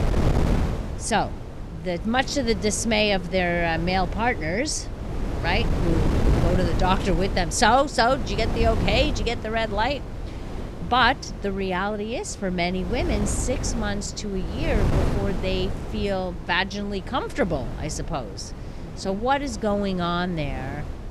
So that much to the dismay of their uh, male partners right who mm-hmm. go to the doctor with them. So, so, did you get the okay? Did you get the red light? But the reality is for many women, 6 months to a year before they feel vaginally comfortable, I suppose. Mm-hmm. So, what is going on there